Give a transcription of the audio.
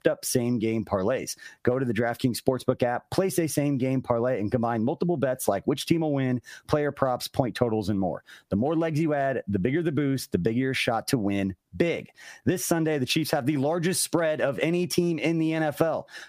up same game parlays. Go to the DraftKings Sportsbook app, place a same game parlay, and combine multiple bets like which team will win, player props, point totals, and more. The more legs you add, the bigger the boost, the bigger your shot to win big. This Sunday, the Chiefs have the largest spread of any team in the NFL